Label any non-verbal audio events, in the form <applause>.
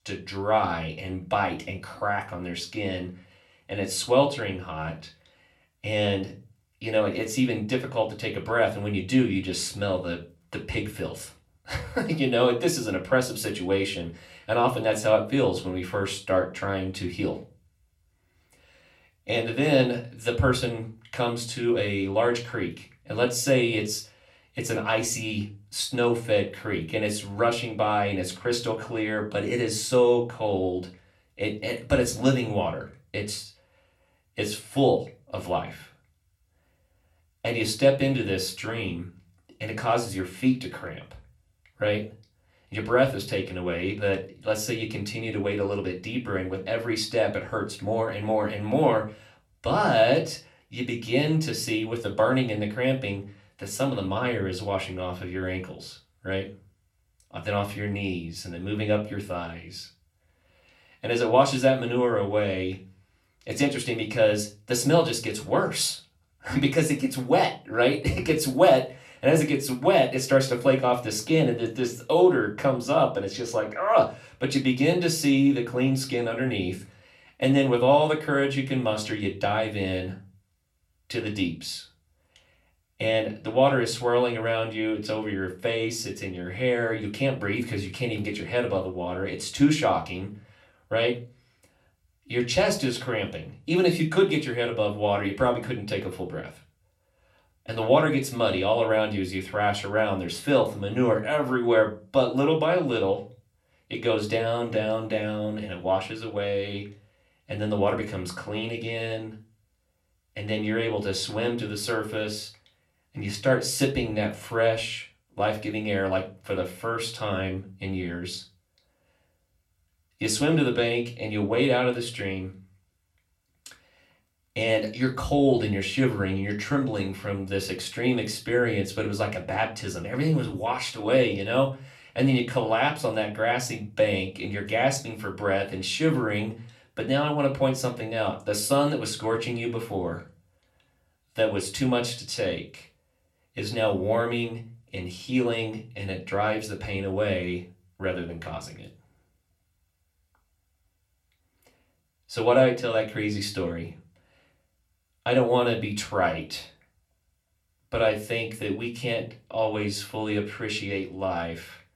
to dry and bite and crack on their skin, and it's sweltering hot. And you know it, it's even difficult to take a breath. And when you do, you just smell the the pig filth. <laughs> you know this is an oppressive situation, and often that's how it feels when we first start trying to heal. And then the person comes to a large creek and let's say it's it's an icy snow fed creek and it's rushing by and it's crystal clear but it is so cold it, it but it's living water it's it's full of life and you step into this stream and it causes your feet to cramp right your breath is taken away but let's say you continue to wade a little bit deeper and with every step it hurts more and more and more but you begin to see with the burning and the cramping that some of the mire is washing off of your ankles, right? Then off your knees and then moving up your thighs. And as it washes that manure away, it's interesting because the smell just gets worse because it gets wet, right? It gets wet. And as it gets wet, it starts to flake off the skin and this odor comes up and it's just like, ugh. But you begin to see the clean skin underneath. And then with all the courage you can muster, you dive in. To the deeps. And the water is swirling around you. It's over your face. It's in your hair. You can't breathe because you can't even get your head above the water. It's too shocking, right? Your chest is cramping. Even if you could get your head above water, you probably couldn't take a full breath. And the water gets muddy all around you as you thrash around. There's filth and manure everywhere. But little by little, it goes down, down, down, and it washes away. And then the water becomes clean again. And then you're able to swim to the surface and you start sipping that fresh, life giving air like for the first time in years. You swim to the bank and you wade out of the stream. And you're cold and you're shivering and you're trembling from this extreme experience, but it was like a baptism. Everything was washed away, you know? And then you collapse on that grassy bank and you're gasping for breath and shivering. But now I want to point something out. The sun that was scorching you before, that was too much to take, is now warming and healing, and it drives the pain away rather than causing it. So, why do I tell that crazy story? I don't want to be trite, but I think that we can't always fully appreciate life